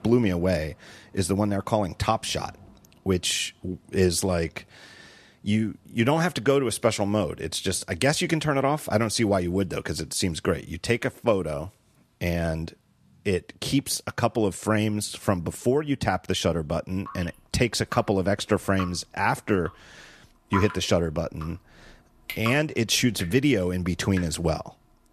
blew me away is the one they're calling Top Shot, which is like. You you don't have to go to a special mode. It's just I guess you can turn it off. I don't see why you would though cuz it seems great. You take a photo and it keeps a couple of frames from before you tap the shutter button and it takes a couple of extra frames after you hit the shutter button and it shoots video in between as well.